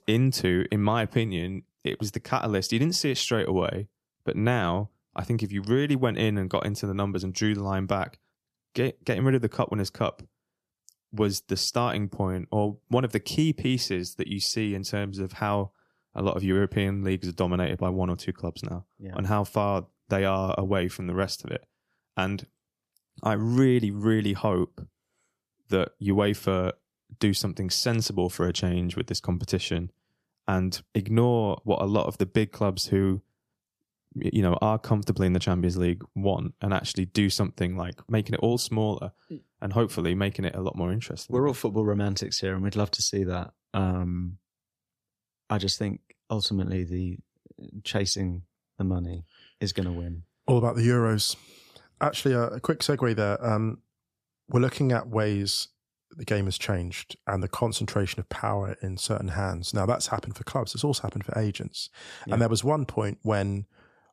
into in my opinion it was the catalyst you didn't see it straight away but now i think if you really went in and got into the numbers and drew the line back get, getting rid of the cup winners cup was the starting point, or one of the key pieces that you see in terms of how a lot of European leagues are dominated by one or two clubs now yeah. and how far they are away from the rest of it. And I really, really hope that UEFA do something sensible for a change with this competition and ignore what a lot of the big clubs who. You know, are comfortably in the Champions League want and actually do something like making it all smaller and hopefully making it a lot more interesting. We're all football romantics here and we'd love to see that. Um, I just think ultimately the chasing the money is going to win. All about the Euros. Actually, uh, a quick segue there. Um, We're looking at ways the game has changed and the concentration of power in certain hands. Now, that's happened for clubs, it's also happened for agents. Yeah. And there was one point when